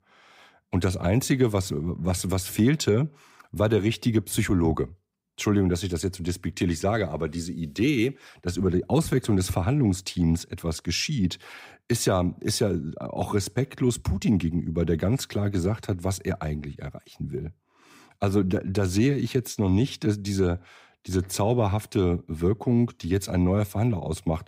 Und das Einzige, was, was, was fehlte war der richtige Psychologe. Entschuldigung, dass ich das jetzt so despektierlich sage, aber diese Idee, dass über die Auswechslung des Verhandlungsteams etwas geschieht, ist ja ist ja auch respektlos Putin gegenüber, der ganz klar gesagt hat, was er eigentlich erreichen will. Also da, da sehe ich jetzt noch nicht dass diese diese zauberhafte Wirkung, die jetzt ein neuer Verhandler ausmacht.